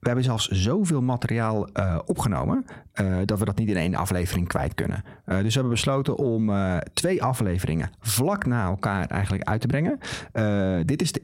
We hebben zelfs zoveel materiaal uh, opgenomen uh, dat we dat niet in één aflevering kwijt kunnen. Uh, dus we hebben besloten om uh, twee afleveringen vlak na elkaar eigenlijk uit te brengen. Uh, dit is de